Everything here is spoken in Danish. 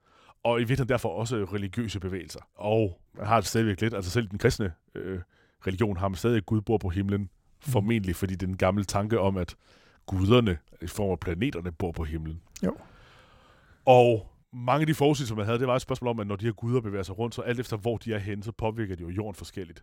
og i virkeligheden derfor også religiøse bevægelser. Og man har det stadigvæk lidt, altså selv i den kristne øh, religion har man stadig Gud bor på himlen, formentlig fordi den gamle tanke om, at guderne i form af planeterne bor på himlen. Jo. Og mange af de forudsigelser, som man havde, det var et spørgsmål om, at når de her guder bevæger sig rundt, så alt efter hvor de er henne, så påvirker de jo jorden forskelligt.